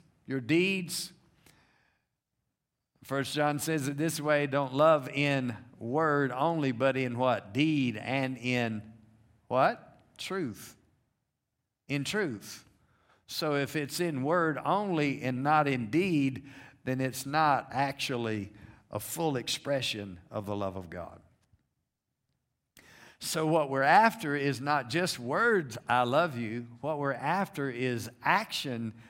your deeds. First John says it this way, don't love in word only, but in what deed and in what? Truth. In truth. So if it's in word only and not in deed, then it's not actually a full expression of the love of God. So what we're after is not just words I love you what we're after is action